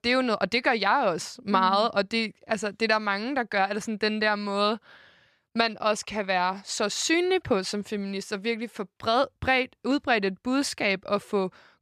det er jo noget, og det gør jeg også meget, mm. og det, altså, det er der mange, der gør, at er sådan, den der måde, man også kan være så synlig på som feminist, og virkelig få bred, bred, udbredt et budskab og få